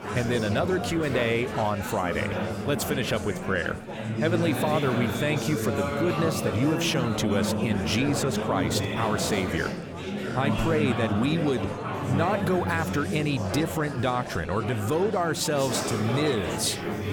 and then another Q&A on Friday. Let's finish up with prayer. Heavenly Father, we thank you for the goodness that you have shown to us in Jesus Christ, our savior. I pray that we would not go after any different doctrine or devote ourselves to myths